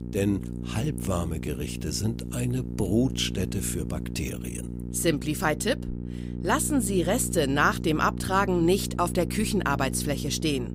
Denn halbwarme Gerichte sind eine Brutstätte für Bakterien. Simplify Tipp? Lassen Sie Reste nach dem Abtragen nicht auf der Küchenarbeitsfläche stehen.